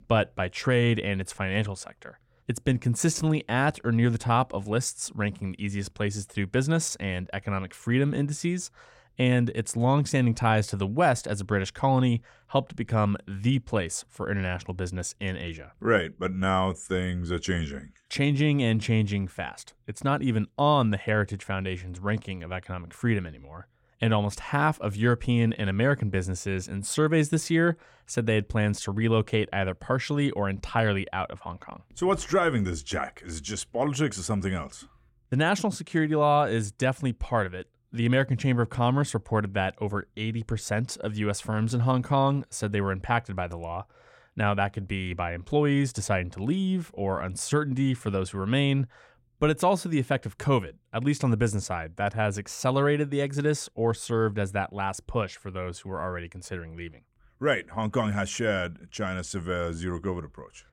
but by trade and its financial sector. It's been consistently at or near the top of lists ranking the easiest places to do business and economic freedom indices. And its longstanding ties to the West as a British colony helped become the place for international business in Asia. Right. But now things are changing. Changing and changing fast. It's not even on the Heritage Foundation's ranking of economic freedom anymore. And almost half of European and American businesses in surveys this year said they had plans to relocate either partially or entirely out of Hong Kong. So, what's driving this, Jack? Is it just politics or something else? The national security law is definitely part of it. The American Chamber of Commerce reported that over 80% of US firms in Hong Kong said they were impacted by the law. Now, that could be by employees deciding to leave or uncertainty for those who remain. But it's also the effect of COVID, at least on the business side, that has accelerated the exodus or served as that last push for those who are already considering leaving. Right. Hong Kong has shared China's severe zero COVID approach.